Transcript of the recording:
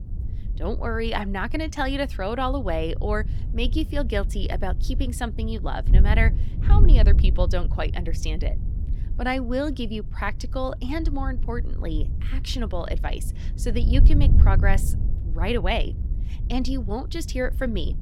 Don't worry, I'm not going to tell you to throw it all away or make you feel guilty about keeping something you love, no matter how many other people don't quite understand it. But I will give you practical and more importantly, actionable advice so that you can make progress right away. And you won't just hear it from me,